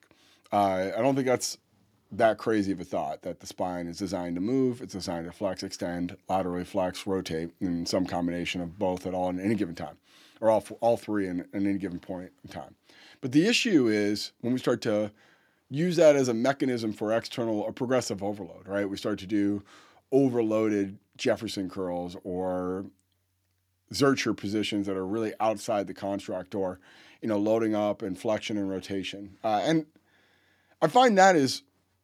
Uh, I don't think that's that crazy of a thought that the spine is designed to move. It's designed to flex, extend, laterally flex, rotate, and some combination of both at all in any given time, or all all three in, in any given point in time. But the issue is when we start to Use that as a mechanism for external or progressive overload, right? We start to do overloaded Jefferson curls or Zercher positions that are really outside the construct or, you know, loading up and flexion and rotation. Uh, and I find that is